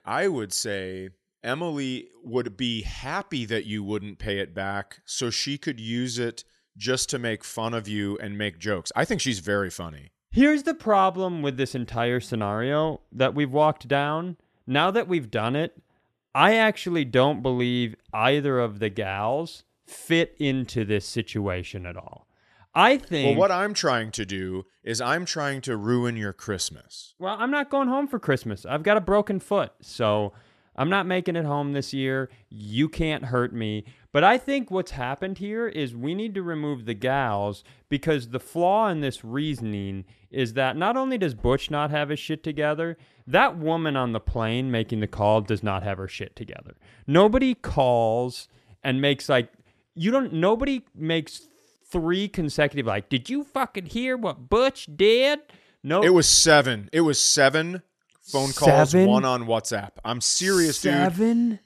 I would say Emily would be happy that you wouldn't pay it back so she could use it just to make fun of you and make jokes. I think she's very funny. Here's the problem with this entire scenario that we've walked down. Now that we've done it, I actually don't believe either of the gals fit into this situation at all. I think. Well, what I'm trying to do is I'm trying to ruin your Christmas. Well, I'm not going home for Christmas. I've got a broken foot. So I'm not making it home this year. You can't hurt me. But I think what's happened here is we need to remove the gals because the flaw in this reasoning is that not only does Butch not have his shit together, that woman on the plane making the call does not have her shit together. Nobody calls and makes like, you don't, nobody makes three consecutive like, did you fucking hear what Butch did? No, nope. it was seven. It was seven phone seven? calls, one on WhatsApp. I'm serious, seven? dude. Seven?